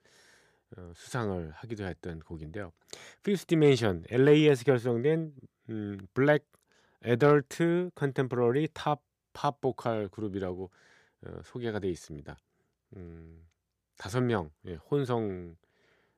수상을 하기도 했던 곡인데요 Fifth Dimension LA에서 결성된 블랙 애덜트 컨템포러리 탑팝 보컬 그룹이라고 소개가 되어 있습니다 음, 다섯 명 예, 혼성